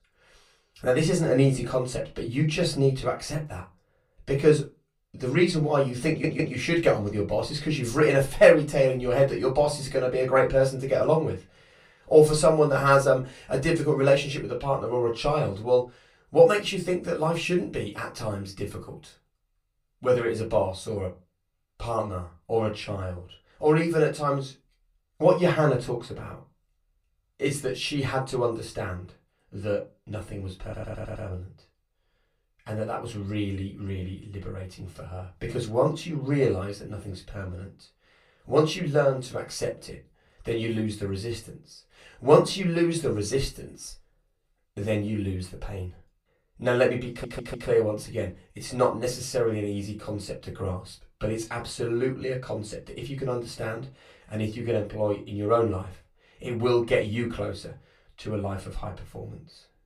Now, this isn't an easy concept, but you just need to accept that because the reason why you think you should get on with your boss is because you've written a fairy tale in your head that your boss is going to be a great person to get along with. Or for someone that has um, a difficult relationship with a partner or a child, well, what makes you think that life shouldn't be at times difficult? Whether it is a boss or a partner or a child, or even at times what Johanna talks about, is that she had to understand that nothing was permanent and that that was really, really liberating for her. Because once you realize that nothing's permanent, once you learn to accept it, then you lose the resistance. Once you lose the resistance, then you lose the pain. Now, let me be clear once again. It's not necessarily an easy concept to grasp, but it's absolutely a concept that if you can understand and if you can employ in your own life, it will get you closer to a life of high performance.